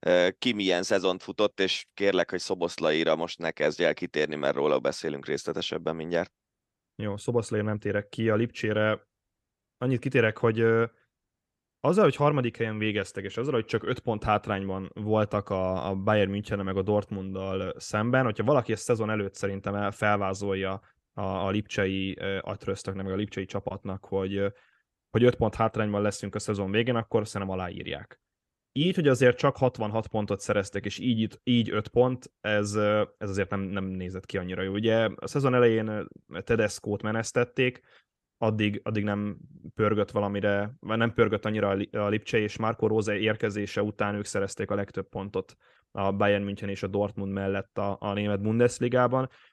Ki milyen szezont futott, és kérlek, hogy Szoboszlaira most ne kezdj el kitérni, mert róla beszélünk részletesebben mindjárt. Jó, Szoboszlaira nem térek ki a Lipcsére. Annyit kitérek, hogy azzal, hogy harmadik helyen végeztek, és azzal, hogy csak öt pont hátrányban voltak a Bayern München, meg a Dortmunddal szemben, hogyha valaki ezt szezon előtt szerintem felvázolja a, a lipcsei uh, atrösztök, nem a lipcsei csapatnak, hogy, uh, hogy 5 pont hátrányban leszünk a szezon végén, akkor szerintem aláírják. Így, hogy azért csak 66 pontot szereztek, és így, így 5 pont, ez, uh, ez, azért nem, nem nézett ki annyira jó. Ugye a szezon elején Tedeszkót menesztették, addig, addig nem pörgött valamire, nem pörgött annyira a Lipcsei és Marco Rose érkezése után ők szerezték a legtöbb pontot a Bayern München és a Dortmund mellett a, a német Bundesligában.